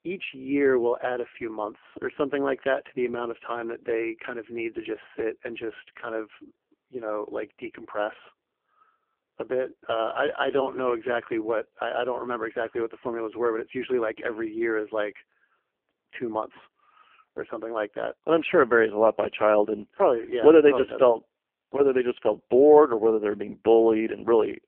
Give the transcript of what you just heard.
each year will add a few months or something like that to the amount of time that they kind of need to just sit and just kind of, you know, like decompress. A bit. Uh, I, I don't know exactly what I, I don't remember exactly what the formulas were, but it's usually like every year is like two months or something like that. But I'm sure it varies a lot by child and probably, yeah, whether they probably just doesn't. felt whether they just felt bored or whether they are being bullied and really